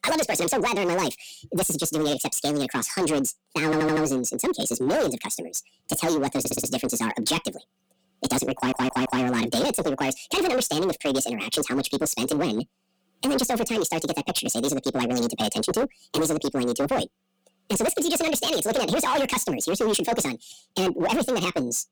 I love this person. I'm so glad they're in my life. This is just doing it, except scaling it across hundreds, thousands, in some cases, millions of customers to tell you what those differences are objectively. It doesn't require a lot of data. It simply requires kind of an understanding of previous interactions, how much people spent and when. And then just over time, you start to get that picture to say, these are the people I really need to pay attention to. And these are the people I need to avoid. And so this gives you just an understanding. It's looking at, here's all your customers, here's who you should focus on. And everything that happens